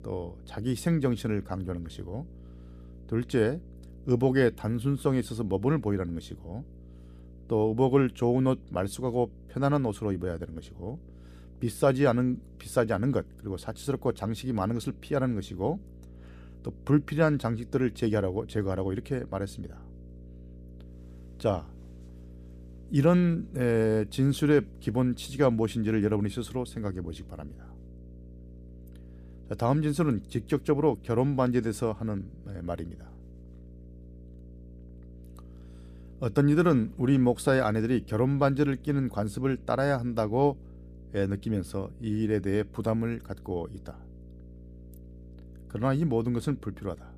또 자기생정신을 강조하는 것이고, 둘째, 의복의 단순성에 있어서 모범을 보이라는 것이고, 또 의복을 좋은 옷, 말숙하고 편안한 옷으로 입어야 되는 것이고, 비싸지 않은 비싸지 않은 것, 그리고 사치스럽고 장식이 많은 것을 피하라는 것이고, 또 불필요한 장식들을 제하고 제거하라고 이렇게 말했습니다. 자, 이런 진술의 기본 취지가 무엇인지를 여러분이 스스로 생각해 보시기 바랍니다. 다음 진술은 직접적으로 결혼 반지 대해서 하는 말입니다. 어떤 이들은 우리 목사의 아내들이 결혼 반지를 끼는 관습을 따라야 한다고 느끼면서 이 일에 대해 부담을 갖고 있다. 그러나 이 모든 것은 불필요하다.